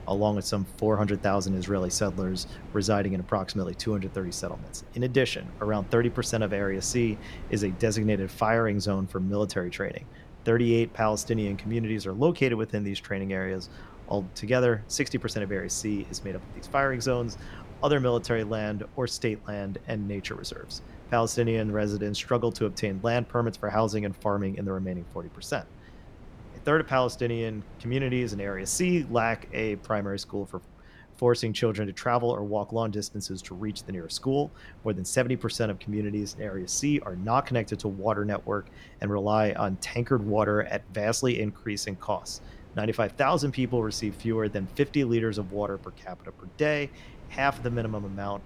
along with some four hundred thousand Israeli settlers residing in approximately two hundred thirty settlements. In addition, around thirty percent of Area C is a designated firing zone for military training. 38 Palestinian communities are located within these training areas. Altogether, 60% of Area C is made up of these firing zones, other military land, or state land and nature reserves. Palestinian residents struggle to obtain land permits for housing and farming in the remaining 40%. A third of Palestinian communities in Area C lack a primary school for forcing children to travel or walk long distances to reach the nearest school, more than 70% of communities in area C are not connected to water network and rely on tankered water at vastly increasing costs. 95,000 people receive fewer than 50 liters of water per capita per day. Half of the minimum amount